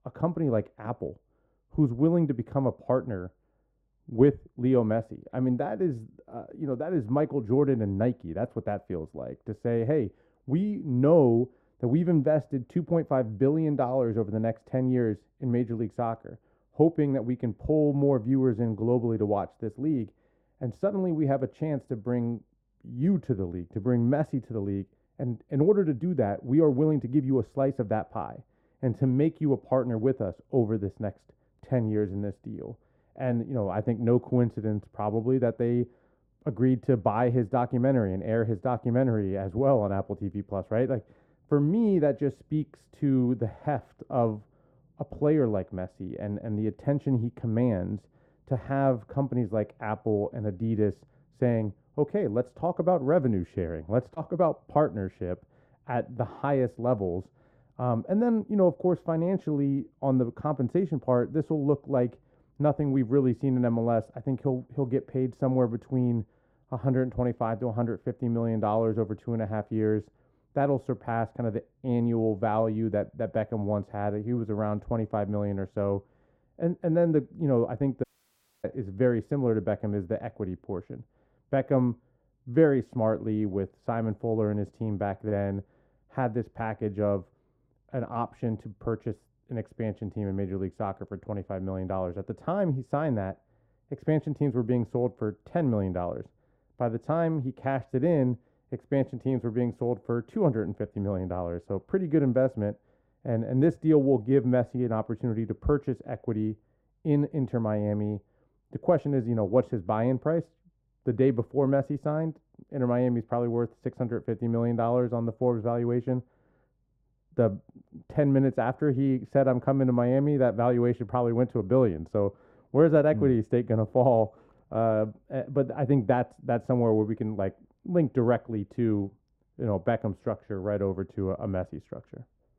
a company like Apple who's willing to become a partner with Leo Messi. I mean that is uh, you know that is Michael Jordan and Nike. That's what that feels like to say, "Hey, we know that we've invested 2.5 billion dollars over the next 10 years in major league soccer hoping that we can pull more viewers in globally to watch this league and suddenly we have a chance to bring you to the league to bring Messi to the league and in order to do that we are willing to give you a slice of that pie and to make you a partner with us over this next 10 years in this deal and you know i think no coincidence probably that they Agreed to buy his documentary and air his documentary as well on Apple TV Plus, right? Like, for me, that just speaks to the heft of a player like Messi and and the attention he commands. To have companies like Apple and Adidas saying, "Okay, let's talk about revenue sharing. Let's talk about partnership at the highest levels," um, and then you know, of course, financially on the compensation part, this will look like. Nothing we've really seen in MLS. I think he'll he'll get paid somewhere between $125 to $150 million over two and a half years. That'll surpass kind of the annual value that, that Beckham once had. He was around $25 million or so. And, and then the, you know, I think the, that is very similar to Beckham is the equity portion. Beckham, very smartly with Simon Fuller and his team back then, had this package of an option to purchase an expansion team in Major League Soccer for $25 million. At the time he signed that, expansion teams were being sold for $10 million. By the time he cashed it in, expansion teams were being sold for $250 million. So, pretty good investment. And, and this deal will give Messi an opportunity to purchase equity in Inter Miami. The question is, you know, what's his buy in price? The day before Messi signed, Inter Miami is probably worth $650 million on the Forbes valuation. The Ten minutes after he said I'm coming to Miami, that valuation probably went to a billion. So, where is that equity mm. stake going to fall? Uh, but I think that's that's somewhere where we can like link directly to you know Beckham structure right over to a, a Messi structure.